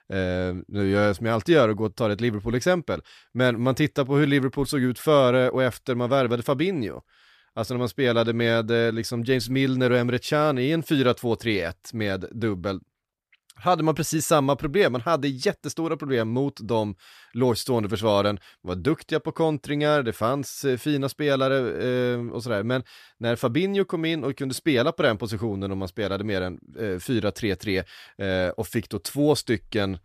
Eh, nu gör jag som jag alltid gör och, går och tar ett Liverpool-exempel, men man tittar på hur Liverpool såg ut före och efter man värvade Fabinho. Alltså när man spelade med eh, liksom James Milner och Emre Can i en 4-2-3-1 med dubbel hade man precis samma problem, man hade jättestora problem mot de lågstående försvaren, man var duktiga på kontringar, det fanns eh, fina spelare eh, och sådär, men när Fabinho kom in och kunde spela på den positionen och man spelade mer än eh, 4-3-3 eh, och fick då två stycken